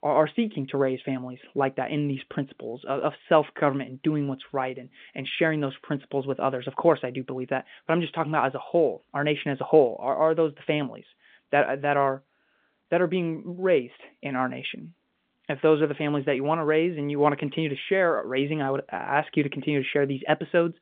are seeking to raise families like that in these principles of, of self-government and doing what's right and and sharing those principles with others of course I do believe that but I'm just talking about as a whole our nation as a whole are, are those the families that that are that are being raised in our nation if those are the families that you want to raise and you want to continue to share raising I would ask you to continue to share these episodes